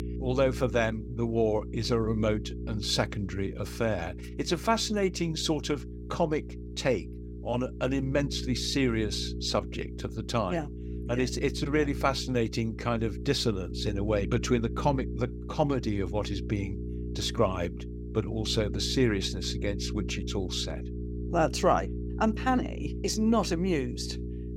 Although for them the war is a remote and secondary affair. It's a fascinating sort of comic take on a, an immensely serious subject of the time. Yeah. And yeah. it's it's a really fascinating kind of dissonance in a way between the comic the comedy of what is being described, but also the seriousness against which it's all set. That's right. And Hannay is not amused.